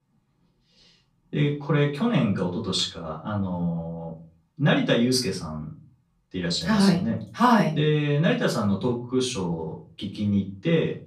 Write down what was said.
うん、でこれ去年か一昨年かあの成田悠介さんっていらっしゃいますよね。はいはいはい、で成田さんの特聞きに行って